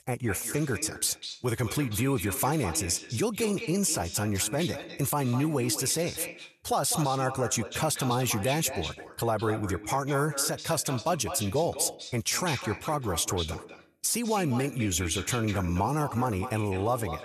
at your fingertips with a complete view of your finances, you'll gain insights on your spending and find new ways to save. Plus, Monarch lets you customize your dashboard, collaborate with your partner, set custom budgets and goals, and track your progress toward them. See why Mint users are turning to Monarch Money and loving